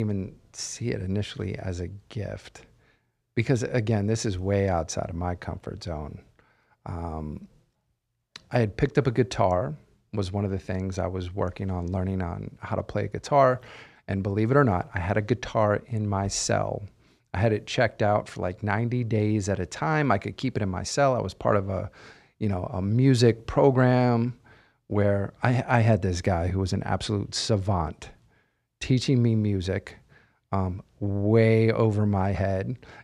even see it initially as a gift because again this is way outside of my comfort zone um, i had picked up a guitar was one of the things i was working on learning on how to play a guitar and believe it or not i had a guitar in my cell i had it checked out for like 90 days at a time i could keep it in my cell i was part of a you know a music program where i, I had this guy who was an absolute savant teaching me music um, way over my head